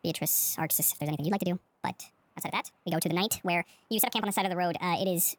beatrice arxis if there's anything you'd like to do but outside of that we go to the night where you set up camp on the side of the road Uh, it is